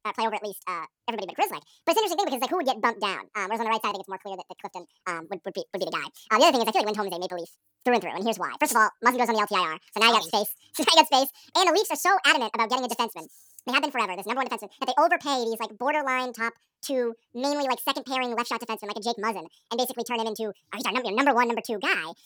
uh, play over at least uh, everybody but Grizzlick. but it's an interesting thing because it's like who would get bumped down um, whereas on the right side i think it's more clear that, that clifton um, would would be would be the guy. Uh, the other thing is, I feel like Lindholm is a Maple Leaf through and through, and here's why. First of all, Muzzin goes on the LTIR, so now oh, you got gang. space. So now you got space, and the Leafs are so adamant about getting a defenseman. They have been forever this number one defenseman that they overpay these like borderline top two, mainly like second pairing left shot defenseman like a Jake Muzzin, and basically turn him into. He's our num- you know, number one, number two guy.